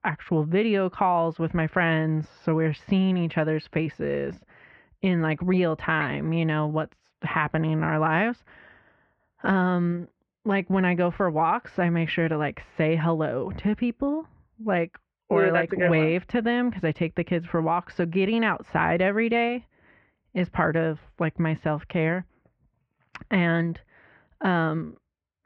actual video calls with my friends so we're seeing each other's faces in like real time you know what's happening in our lives um like when i go for walks i make sure to like say hello to people like yeah, or like wave one. to them because i take the kids for walks so getting outside every day is part of like my self-care and um